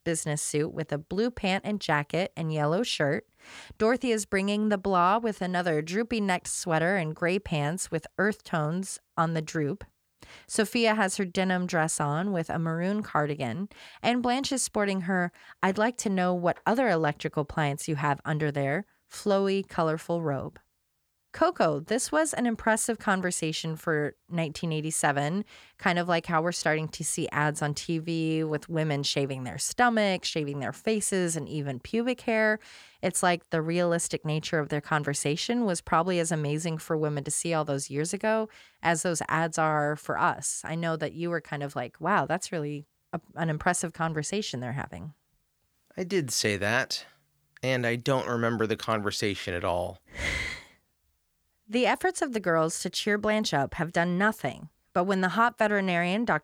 business suit with a blue pant and jacket and yellow shirt. Dorothy is bringing the blah with another droopy neck sweater and gray pants with earth tones on the droop. Sophia has her denim dress on with a maroon cardigan. And Blanche is sporting her, I'd like to know what other electrical plants you have under there, flowy, colorful robe. Coco, this was an impressive conversation for 1987, kind of like how we're starting to see ads on TV with women shaving their stomachs, shaving their faces, and even pubic hair. It's like the realistic nature of their conversation was probably as amazing for women to see all those years ago as those ads are for us. I know that you were kind of like, wow, that's really a, an impressive conversation they're having. I did say that, and I don't remember the conversation at all. The efforts of the girls to cheer Blanche up have done nothing, but when the hot veterinarian